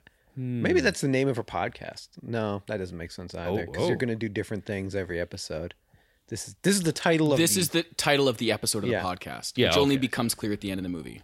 Hmm. Maybe that's the name of a podcast. No, that doesn't make sense either because oh, oh. you're going to do different things every episode. This is this is the title. Of this the, is the title of the episode of yeah. the podcast, yeah, which okay. only becomes clear at the end of the movie.